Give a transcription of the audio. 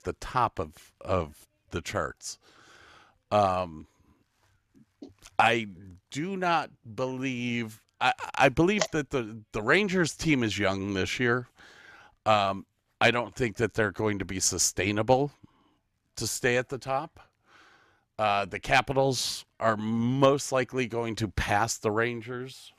the top of of the charts um, i do not believe I, I believe that the the rangers team is young this year um i don't think that they're going to be sustainable to stay at the top uh the capitals are most likely going to pass the rangers